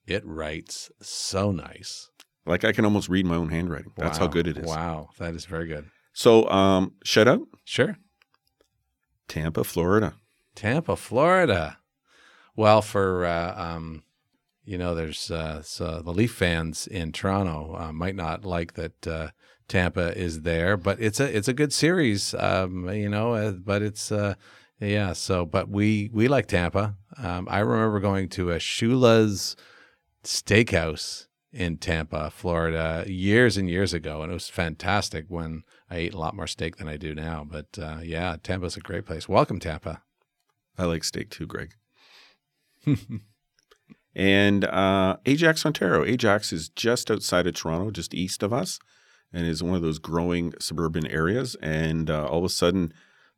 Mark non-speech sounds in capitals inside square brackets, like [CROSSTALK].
It writes so nice. Like I can almost read my own handwriting. Wow. That's how good it is. Wow. That is very good. So, um, shout out. Sure. Tampa, Florida. Tampa, Florida. Well, for, uh, um, you know, there's, uh, so the Leaf fans in Toronto uh, might not like that, uh, Tampa is there, but it's a it's a good series, um, you know. Uh, but it's, uh, yeah. So, but we we like Tampa. Um, I remember going to a Shula's steakhouse in Tampa, Florida, years and years ago. And it was fantastic when I ate a lot more steak than I do now. But uh, yeah, Tampa's a great place. Welcome, Tampa. I like steak too, Greg. [LAUGHS] and uh, Ajax, Ontario. Ajax is just outside of Toronto, just east of us. And is one of those growing suburban areas. And uh, all of a sudden,